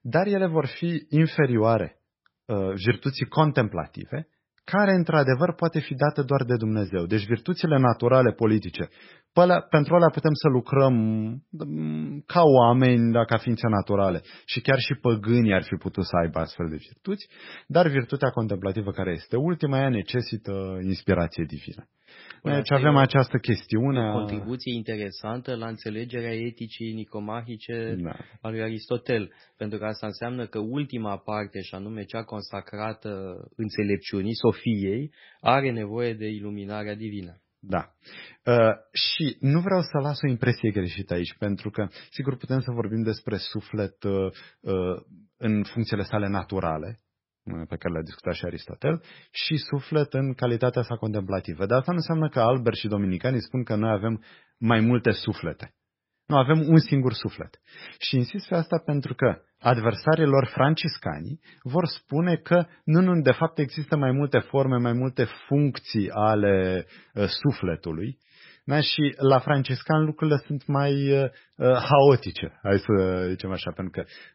Dar ele vor fi inferioare uh, virtuții contemplative, care într-adevăr poate fi dată doar de Dumnezeu. Deci virtuțile naturale, politice, pentru alea putem să lucrăm ca oameni, dacă ca ființe naturale, și chiar și păgânii ar fi putut să aibă astfel de virtuți, dar virtutea contemplativă, care este ultima, ea necesită inspirație divină. Deci avem această chestiune. O contribuție interesantă la înțelegerea eticii nicomahice Na. a lui Aristotel, pentru că asta înseamnă că ultima parte, și anume cea consacrată înțelepciunii Sofiei, are nevoie de iluminarea divină. Da. Uh, și nu vreau să las o impresie greșită aici, pentru că, sigur, putem să vorbim despre suflet uh, uh, în funcțiile sale naturale, pe care le-a discutat și Aristotel, și suflet în calitatea sa contemplativă. Dar asta nu înseamnă că alberi și dominicanii spun că noi avem mai multe suflete. Nu, avem un singur suflet. Și insist pe asta pentru că, Adversarilor franciscanii vor spune că, nu, nu, de fapt există mai multe forme, mai multe funcții ale uh, sufletului. Da? Și la franciscan lucrurile sunt mai uh, haotice, hai să zicem uh, așa, pentru că uh,